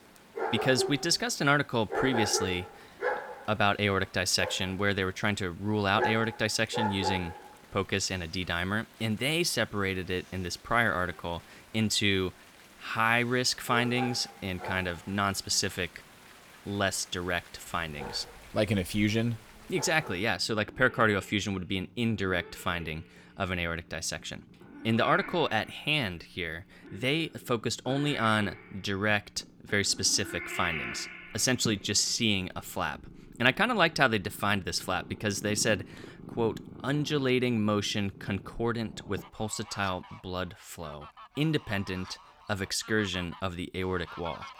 because we discussed an article previously about aortic dissection where they were trying to rule out aortic dissection using pocus and a d-dimer and they separated it in this prior article into high risk findings and kind of non-specific less direct findings like an effusion exactly yeah so like pericardial effusion would be an indirect finding of an aortic dissection in the article at hand here they focused only on direct very specific findings essentially just seeing a flap and i kind of liked how they defined this flap because they said quote undulating motion concordant with pulsatile blood flow independent of excursion of the aortic wall